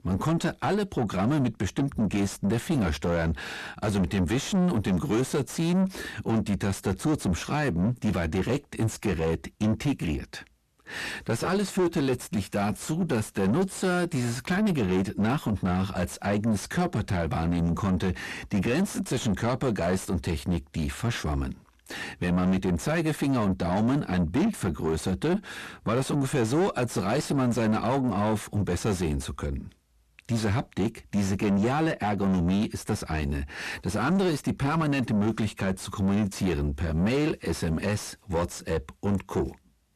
Man konnte alle Programme mit bestimmten Gesten der Finger steuern, also mit dem Wischen und dem Größerziehen und die Tastatur zum Schreiben, die war direkt ins Gerät integriert. Das alles führte letztlich dazu, dass der Nutzer dieses kleine Gerät nach und nach als eigenes Körperteil wahrnehmen konnte, die Grenze zwischen Körper, Geist und Technik, die verschwammen. Wenn man mit dem Zeigefinger und Daumen ein Bild vergrößerte, war das ungefähr so, als reiße man seine Augen auf, um besser sehen zu können diese haptik diese geniale ergonomie ist das eine das andere ist die permanente möglichkeit zu kommunizieren per mail sms whatsapp und co.